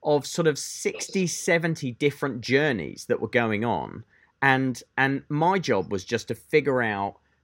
of sort of 60, 70 different journeys that were going on. And, and my job was just to figure out